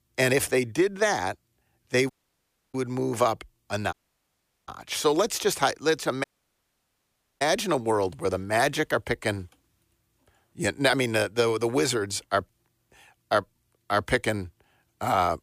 and if they did that, they would move up a notch. So let's just let's imagine a world where the Magic are picking. Yeah, I mean the, the the Wizards are are are picking uh,